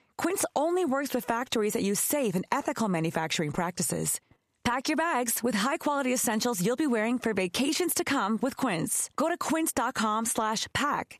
Quince only works with factories that use safe and ethical manufacturing practices. Pack your bags with high-quality essentials you'll be wearing for vacations to come with Quince. Go to quince.com/pack